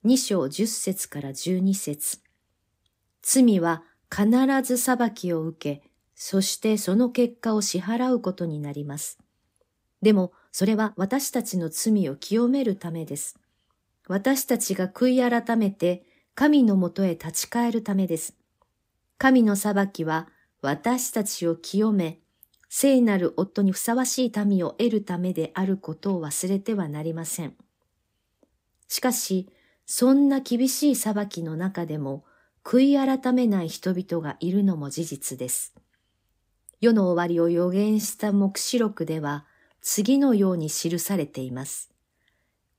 二章十節から十二節。罪は、必ず裁きを受け、そしてその結果を支払うことになります。でも、それは私たちの罪を清めるためです。私たちが悔い改めて、神のもとへ立ち返るためです。神の裁きは私たちを清め、聖なる夫にふさわしい民を得るためであることを忘れてはなりません。しかし、そんな厳しい裁きの中でも、悔い改めない人々がいるのも事実です。世の終わりを予言した目視録では次のように記されています